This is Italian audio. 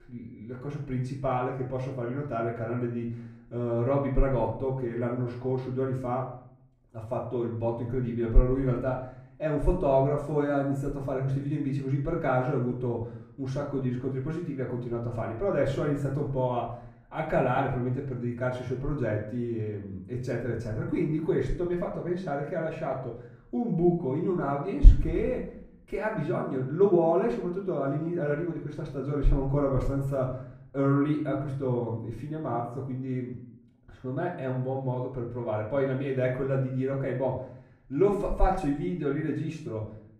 la cosa principale che posso farvi notare è il canale di uh, Robby Bragotto che l'anno scorso, due anni fa ha fatto il botto incredibile però lui in realtà è un fotografo e ha iniziato a fare questi video in bici così per caso e ha avuto un sacco di riscontri positivi e ha continuato a farli però adesso ha iniziato un po' a a calare probabilmente per dedicarsi ai suoi progetti, eccetera, eccetera. Quindi, questo mi ha fatto pensare che ha lasciato un buco in un audience che, che ha bisogno, lo vuole, soprattutto all'arrivo di questa stagione. Siamo ancora abbastanza early a questo fine marzo. Quindi, secondo me è un buon modo per provare. Poi la mia idea è quella di dire, Ok, boh, lo fa- faccio i video, li registro